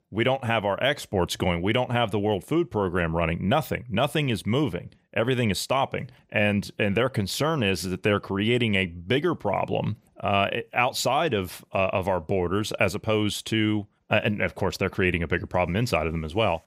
We don't have our exports going. We don't have the World Food Program running. Nothing. Nothing is moving. Everything is stopping. And and their concern is that they're creating a bigger problem uh, outside of uh, of our borders, as opposed to. Uh, and of course they're creating a bigger problem inside of them as well.